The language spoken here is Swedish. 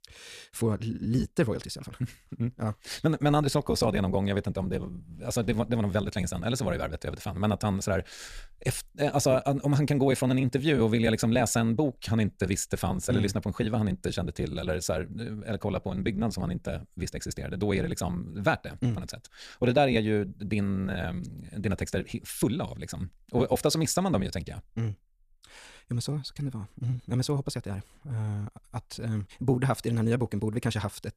få l- lite royalties i alla fall. Mm. Mm. Ja. Men, men Anders Sokos sa det en gång, jag vet inte om det, alltså det var, det var nog väldigt länge sedan, eller så var det i varvet, jag vet inte fan. Men att han sådär, efter Alltså, om han kan gå ifrån en intervju och vilja liksom läsa en bok han inte visste fanns eller mm. lyssna på en skiva han inte kände till eller, så här, eller kolla på en byggnad som han inte visste existerade. Då är det liksom värt det mm. på något sätt. Och det där är ju din, dina texter fulla av. Liksom. Och ofta så missar man dem ju tänker jag. Mm. ja men så, så kan det vara. Mm. Ja, men så hoppas jag att det är. Uh, att uh, Borde haft I den här nya boken borde vi kanske haft